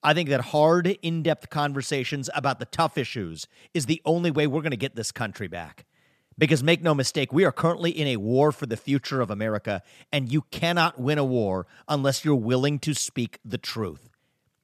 I think that hard, in depth conversations about the tough issues is the only way we're going to get this country back. Because make no mistake, we are currently in a war for the future of America, and you cannot win a war unless you're willing to speak the truth.